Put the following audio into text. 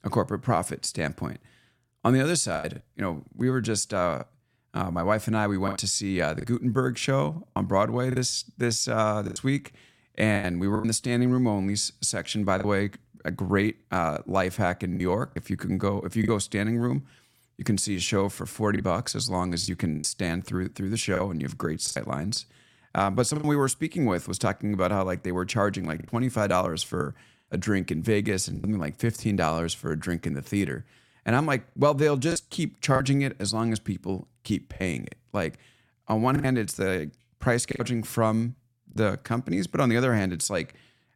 a corporate profit standpoint on the other side you know we were just uh, uh, my wife and I we went to see uh, the Gutenberg show on Broadway this this uh, this week, and we were in the standing room only s- section. By the way, a great uh, life hack in New York if you can go if you go standing room, you can see a show for forty bucks as long as you can stand through through the show and you have great sight lines. Uh, but someone we were speaking with was talking about how like they were charging like twenty five dollars for a drink in Vegas and something like fifteen dollars for a drink in the theater. And I'm like, well, they'll just keep charging it as long as people keep paying it. Like, on one hand, it's the price gouging from the companies. But on the other hand, it's like,